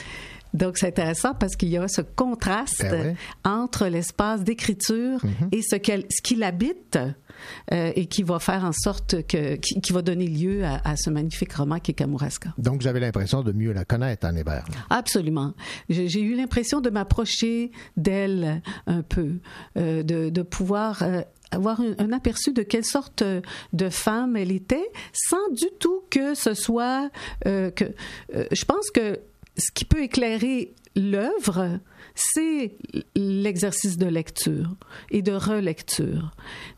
Donc c'est intéressant parce qu'il y a ce contraste ben ouais. entre l'espace d'écriture mm-hmm. et ce qu'elle, ce qui l'habite euh, et qui va faire en sorte que, qui, qui va donner lieu à, à ce magnifique roman qui est Kamouraska. Donc j'avais l'impression de mieux la connaître, anne Hébert. Absolument. Je, j'ai eu l'impression de m'approcher d'elle un peu, euh, de, de pouvoir euh, avoir un, un aperçu de quelle sorte de femme elle était, sans du tout que ce soit euh, que. Euh, je pense que ce qui peut éclairer l'œuvre, c'est l'exercice de lecture et de relecture.